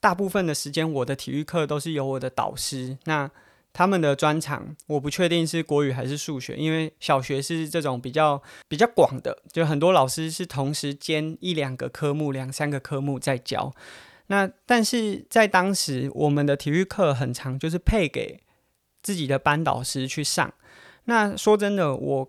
大部分的时间我的体育课都是由我的导师那。他们的专长我不确定是国语还是数学，因为小学是这种比较比较广的，就很多老师是同时兼一两个科目、两三个科目在教。那但是在当时，我们的体育课很长，就是配给自己的班导师去上。那说真的，我